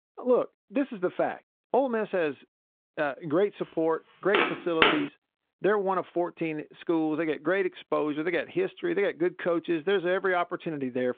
look, this is the fact. Ole Miss has uh, great support, great facilities. They're one of 14 schools. They get great exposure. They got history. They got good coaches. There's every opportunity there